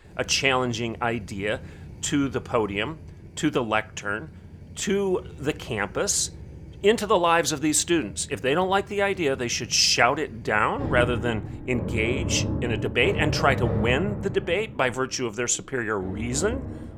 a challenging idea to the podium, to the lectern, to the campus, into the lives of these students. If they don't like the idea, they should shout it down rather than engage in a debate and try to win the debate by virtue of their superior reason